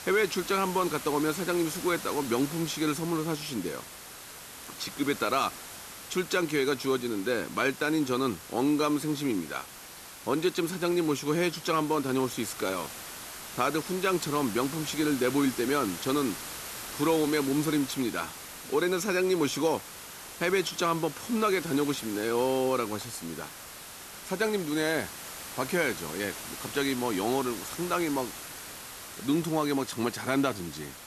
해외 출장 한번 갔다 오면 사장님 수고했다고 명품 시계를 선물로 사 주신대요. 직급에 따라 출장 기회가 주어지는데 말단인 저는 엉감 생심입니다. 언제쯤 사장님 모시고 해외 출장 한번 다녀올 수 있을까요? 다들 훈장처럼 명품 시계를 내보일 때면 저는 부러움에 몸서림칩니다. 올해는 사장님 모시고 해외 출장 한번 폼나게 다녀오고 싶네요라고 하셨습니다. 사장님 눈에 박혀야죠. 예, 갑자기 뭐 영어를 상당히 막 능통하게 막 정말 잘한다든지